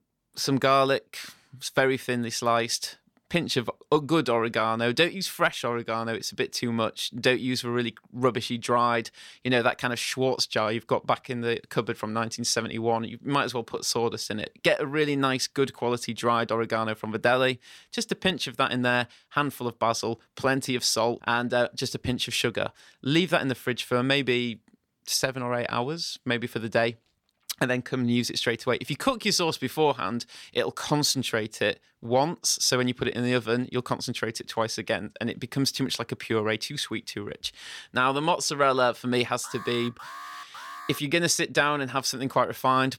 some garlic, it's very thinly sliced pinch of a good oregano don't use fresh oregano it's a bit too much don't use a really rubbishy dried you know that kind of Schwartz jar you've got back in the cupboard from 1971 you might as well put sawdust in it get a really nice good quality dried oregano from the deli just a pinch of that in there handful of basil plenty of salt and uh, just a pinch of sugar leave that in the fridge for maybe 7 or 8 hours maybe for the day and then come and use it straight away if you cook your sauce beforehand it'll concentrate it once so when you put it in the oven you'll concentrate it twice again and it becomes too much like a puree too sweet too rich now the mozzarella for me has to be if you're going to sit down and have something quite refined